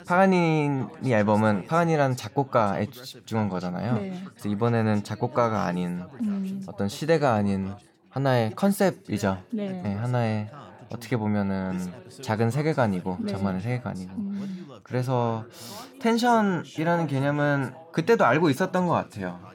파가니니 앨범은 파가니니라는 작곡가에 집중한 거잖아요 네. 그래서 이번에는 작곡가가 아닌 음. 어떤 시대가 아닌 하나의 컨셉이죠 네. 네, 하나의 어떻게 보면은 작은 세계관이고 네. 저만의 세계관이고 음. 그래서 텐션이라는 개념은 그때도 알고 있었던 것 같아요